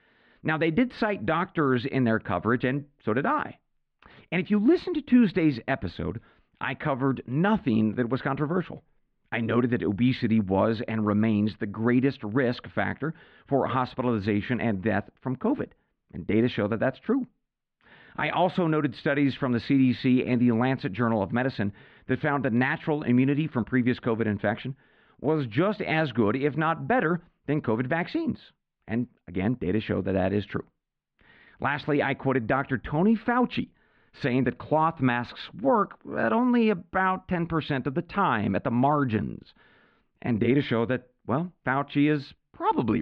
Now, they did cite doctors in their coverage, and so did I. And if you listen to Tuesday's episode, I covered nothing that was controversial. I noted that obesity was and remains the greatest risk factor for hospitalization and death from COVID. And data show that that's true. I also noted studies from the CDC and the Lancet Journal of Medicine that found that natural immunity from previous COVID infection was just as good, if not better, than COVID vaccines. And again, data show that that is true. Lastly, I quoted Dr. Tony Fauci saying that cloth masks work at only about 10% of the time at the margins and data show that well fauci is probably